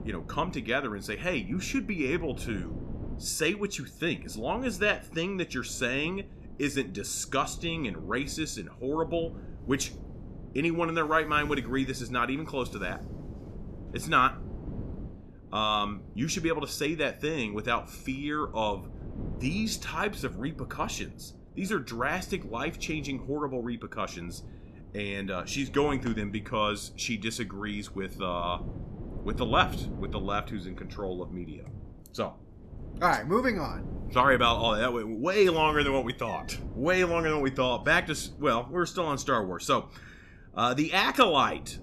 you know come together and say hey you should be able to say what you think as long as that thing that you're saying isn't disgusting and racist and horrible which Anyone in their right mind would agree this is not even close to that. It's not. Um, you should be able to say that thing without fear of these types of repercussions. These are drastic, life changing, horrible repercussions. And uh, she's going through them because she disagrees with uh, with the left, with the left who's in control of media. So. All right, moving on. Sorry about all that. that went way longer than what we thought. Way longer than what we thought. Back to, well, we're still on Star Wars. So. Uh, the Acolyte.